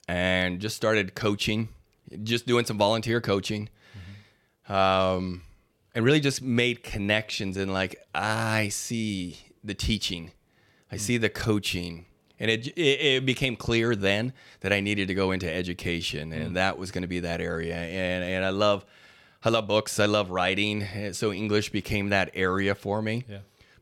and just started coaching, just doing some volunteer coaching. Mm-hmm. Um, and really just made connections and like i see the teaching i mm. see the coaching and it, it, it became clear then that i needed to go into education mm. and that was going to be that area and, and i love i love books i love writing so english became that area for me